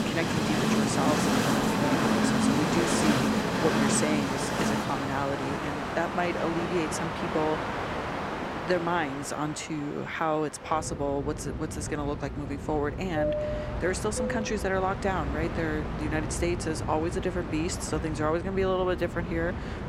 connecting deeper to ourselves and other communities, and so we do see what you're saying is is a commonality, and that might alleviate some people. Their minds onto how it's possible what's what's this going to look like moving forward, and there are still some countries that are locked down, right? They're, the United States is always a different beast, so things are always going to be a little bit different here